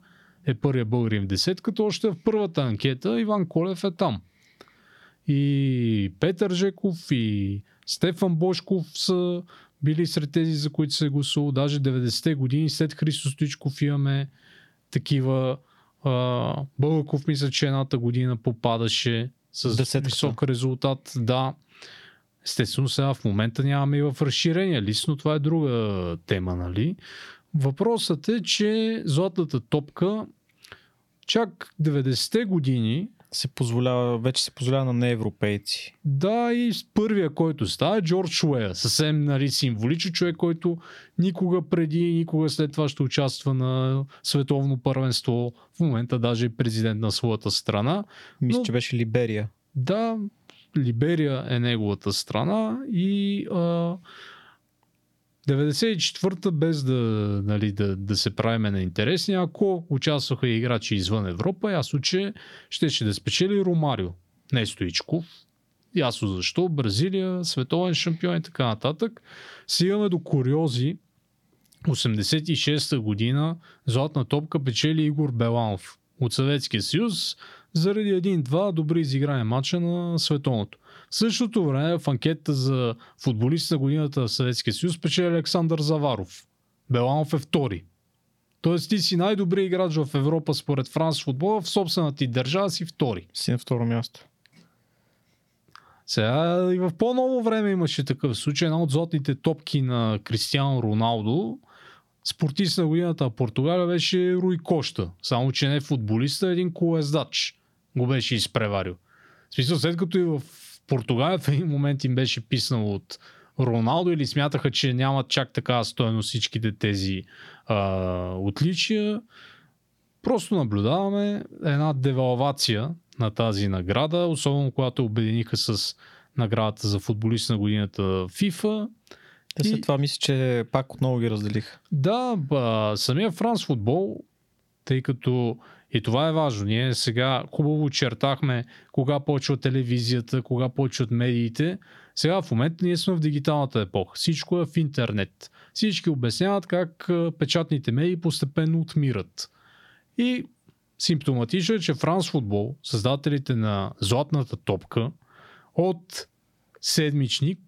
е първия българин в десетката. Още в първата анкета Иван Колев е там. И Петър Жеков, и Стефан Бошков са. Били сред тези, за които се е гласува, даже 90-те години. След Христос Тичков, имаме такива а, в мисля, че едната година попадаше с Десетката. висок резултат. Да, естествено, сега, в момента нямаме и в разширения лист, но това е друга тема, нали? Въпросът е, че златната топка чак 90-те години, се позволява, вече се позволява на неевропейци. Да, и първия, който става е Джордж Уея, съвсем нали, символичен човек, който никога преди и никога след това ще участва на световно първенство, в момента даже е президент на своята страна. Мисля, Но, че беше Либерия. Да, Либерия е неговата страна и... А... 94-та, без да, нали, да, да, се правиме на интересни, ако участваха играчи извън Европа, ясно, че ще, ще да спечели Ромарио, не Стоичков. Ясно защо, Бразилия, световен шампион и така нататък. Сигаме до Куриози, 86-та година, златна топка печели Игор Беланов от Съветския съюз, заради един-два добри изиграни матча на световното. Същото време в анкета за футболист на годината в Съветския съюз Александър Заваров. Беланов е втори. Тоест ти си най-добрият играч в Европа според Франс футбола, в собствената ти държава си втори. Си на второ място. Сега и в по-ново време имаше такъв случай. Една от златните топки на Кристиан Роналдо, спортист на годината в Португалия, беше Руй Кошта. Само, че не футболиста, един колездач го беше изпреварил. смисъл, след като и в Португалия в един момент им беше писнал от Роналдо или смятаха, че нямат чак така стоено всичките тези а, отличия. Просто наблюдаваме една девалвация на тази награда, особено когато обединиха с наградата за футболист на годината FIFA. след това мисля, че пак отново ги разделих. Да, ба, самия Франс футбол, тъй като и това е важно. Ние сега хубаво чертахме кога почват телевизията, кога почват медиите. Сега в момента ние сме в дигиталната епоха. Всичко е в интернет. Всички обясняват как а, печатните медии постепенно отмират. И симптоматично е, че Франсфутбол, създателите на златната топка, от седмичник